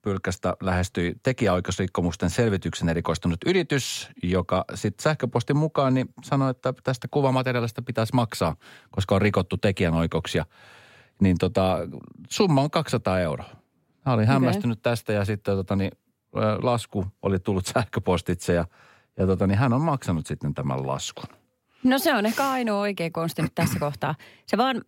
Pylkästä lähestyi tekijäoikeusrikkomusten selvityksen erikoistunut yritys, joka sitten sähköpostin mukaan niin sanoi, että tästä kuvamateriaalista pitäisi maksaa, koska on rikottu tekijänoikoksia. Niin tota, summa on 200 euroa. Mä olin hämmästynyt tästä ja sitten lasku oli tullut sähköpostitse ja, totani, hän on maksanut sitten tämän laskun. No se on ehkä ainoa oikea konsti tässä kohtaa. Se vaan...